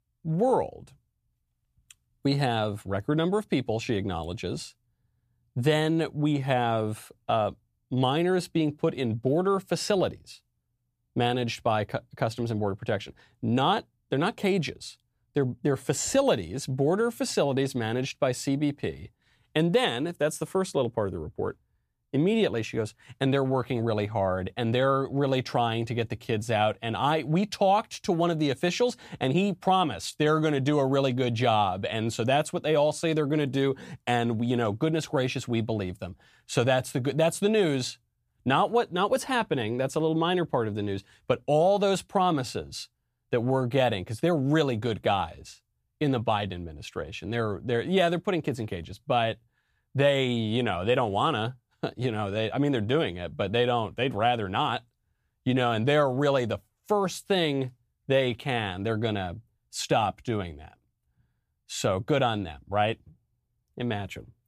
world we have record number of people she acknowledges then we have uh, minors being put in border facilities managed by cu- customs and border protection not, they're not cages they're, they're facilities border facilities managed by cbp and then, if that's the first little part of the report, immediately she goes, and they're working really hard and they're really trying to get the kids out. And I we talked to one of the officials and he promised they're gonna do a really good job. And so that's what they all say they're gonna do, and we, you know, goodness gracious, we believe them. So that's the good that's the news. Not what not what's happening, that's a little minor part of the news, but all those promises that we're getting, because they're really good guys in the Biden administration. They're they yeah, they're putting kids in cages. But they you know they don't wanna you know they i mean they're doing it but they don't they'd rather not you know and they're really the first thing they can they're going to stop doing that so good on them right imagine